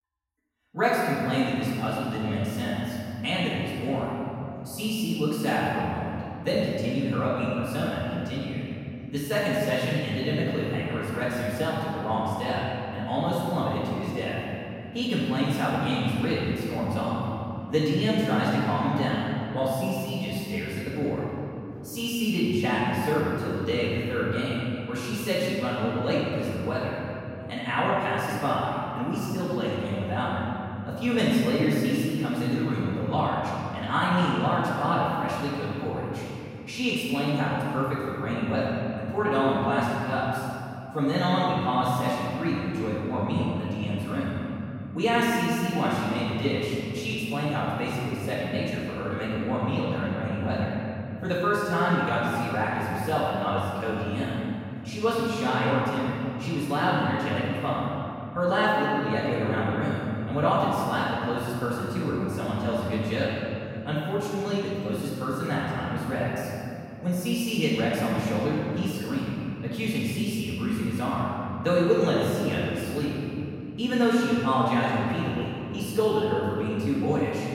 Rex complained that this puzzle didn't make sense and that it was boring. CC looked sad for a moment, then continued her upbeat persona and continued. The second session ended in a cliffhanger as Rex himself took a wrong step and almost plummeted to his death. He complains how the game is rigged and storms off. The DM tries to calm him down while CC just stares at the board. CC didn't chat in the server till the day of the third game, where she said she'd run a little late because of the weather. An hour passes by, and we still play the game without her. A few minutes later, CC comes into the room with a large, and I mean large, pot of freshly cooked porridge. She explained how it's perfect for the rainy weather and poured it all in plastic cups. From then on, we pause session 3 to enjoy the warm meal in the DM's room we asked cc why she made the dish and she explained how it's basically second nature for her to make a warm meal during rainy weather for the first time we got to see her act as herself and not as a co-dm she wasn't shy or timid she was loud and energetic and fun her laugh literally echoed around the room and would often slap the closest person to her when someone tells a good joke unfortunately the closest person that time was rex when cc hit rex on the shoulder he screamed accusing cc of bruising his arm though he wouldn't let us see under his sleeve even though she apologized repeatedly, he scolded her for being too boyish,